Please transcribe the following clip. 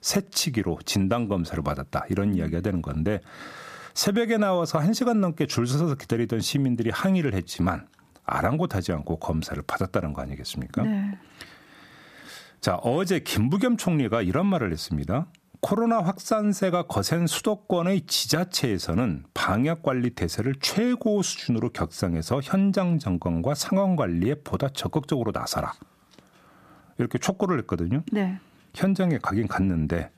새치기로 진단검사를 받았다. 이런 음. 이야기가 되는 건데 새벽에 나와서 1시간 넘게 줄 서서 기다리던 시민들이 항의를 했지만 아랑곳하지 않고 검사를 받았다는 거 아니겠습니까 네. 자 어제 김부겸 총리가 이런 말을 했습니다 코로나 확산세가 거센 수도권의 지자체에서는 방역관리 대세를 최고 수준으로 격상해서 현장 점검과 상황관리에 보다 적극적으로 나서라 이렇게 촉구를 했거든요 네. 현장에 가긴 갔는데